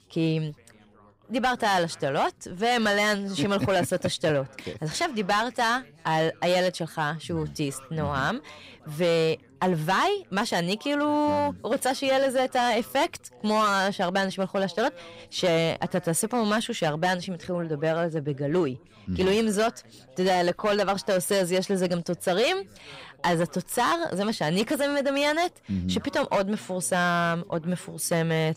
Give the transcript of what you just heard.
כי דיברת על השתלות, ומלא אנשים הלכו לעשות השתלות. Okay. אז עכשיו דיברת על הילד שלך שהוא אוטיסט נועם, ו... הלוואי, מה שאני כאילו mm. רוצה שיהיה לזה את האפקט, כמו שהרבה אנשים הלכו להשתלות, שאתה תעשה פה משהו שהרבה אנשים יתחילו לדבר על זה בגלוי. Mm-hmm. כאילו, אם זאת, אתה יודע, לכל דבר שאתה עושה, אז יש לזה גם תוצרים, אז התוצר, זה מה שאני כזה מדמיינת, mm-hmm. שפתאום עוד מפורסם, עוד